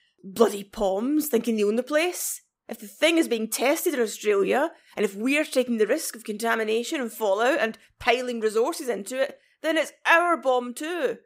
Bloody palms thinking they own the place. If the thing is being tested in Australia, and if we're taking the risk of contamination and fallout and piling resources into it, then it's our bomb too.